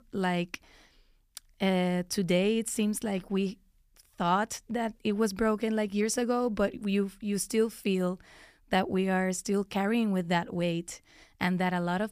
like uh, today. It seems like we thought that it was broken like years ago, but you you still feel that we are still carrying with that weight, and that a lot